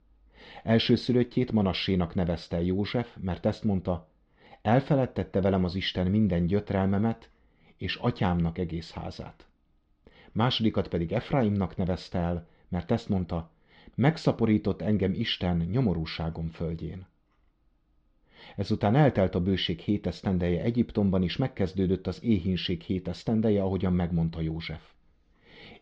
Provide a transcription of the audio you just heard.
Első szülöttjét Manassénak nevezte József, mert ezt mondta, elfeledtette velem az Isten minden gyötrelmemet és atyámnak egész házát. Másodikat pedig Efraimnak nevezte el, mert ezt mondta, megszaporított engem Isten nyomorúságom földjén. Ezután eltelt a bőség hétesztendeje Egyiptomban, és megkezdődött az éhínség hétesztendeje, ahogyan megmondta József.